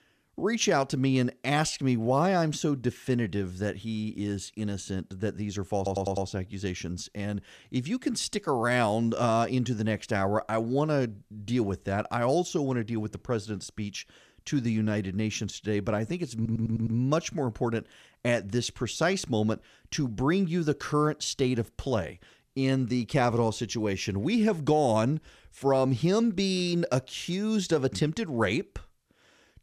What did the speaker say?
reach out to me and ask me why i'm so definitive that he is innocent that these are false accusations and if you can stick around uh, into the next hour i want to deal with that i also want to deal with the president's speech to the United Nations today, but I think it's much more important at this precise moment to bring you the current state of play in the Kavanaugh situation. We have gone from him being accused of attempted rape